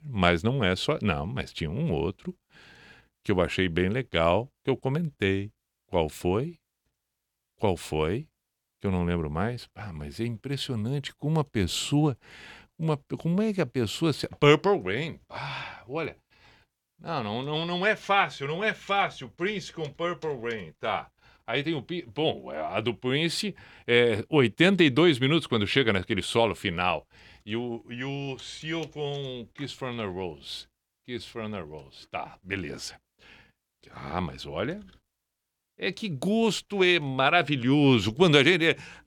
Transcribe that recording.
Mas não é só... Não, mas tinha um outro. Que eu achei bem legal. Que eu comentei. Qual foi? Qual foi? Que eu não lembro mais. Ah, mas é impressionante como a pessoa... Uma, como é que a pessoa... Se... Purple Rain. Ah, olha. Não não, não, não é fácil. Não é fácil. Prince com Purple Rain. Tá. Aí tem o... Pi... Bom, a do Prince é 82 minutos quando chega naquele solo final. E o Seal o com Kiss From The Rose. Kiss From The Rose. Tá, beleza. Ah, mas olha. É que gosto é maravilhoso. Quando a